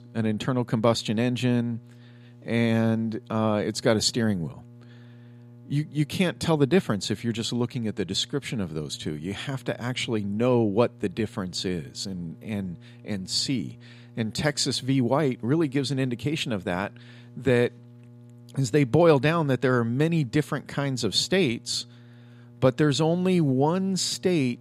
an internal combustion engine and uh, it's got a steering wheel you, you can't tell the difference if you're just looking at the description of those two. You have to actually know what the difference is and, and and see. And Texas v. White really gives an indication of that, that as they boil down that there are many different kinds of states, but there's only one